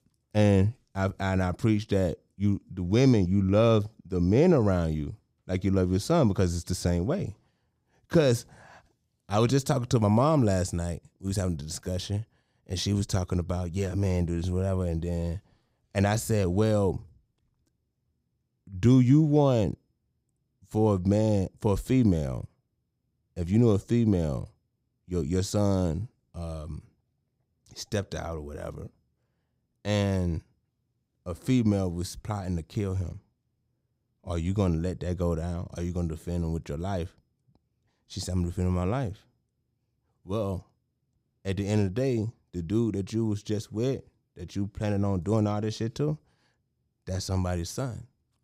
And I and I preach that you the women you love the men around you, like you love your son, because it's the same way. Because I was just talking to my mom last night. We was having a discussion, and she was talking about yeah, man, do this, and whatever. And then, and I said, well. Do you want for a man, for a female, if you knew a female, your, your son um, stepped out or whatever, and a female was plotting to kill him? Are you gonna let that go down? Are you gonna defend him with your life? She said, I'm defending my life. Well, at the end of the day, the dude that you was just with, that you planning on doing all this shit to, that's somebody's son.